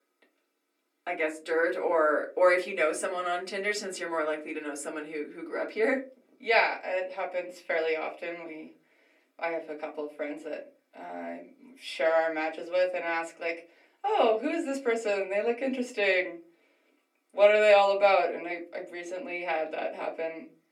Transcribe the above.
I guess, dirt or or if you know someone on Tinder, since you're more likely to know someone who, who grew up here? Yeah, it happens fairly often. We, I have a couple of friends that uh, share our matches with and ask, like, oh, who is this person? They look interesting what are they all about and I, I recently had that happen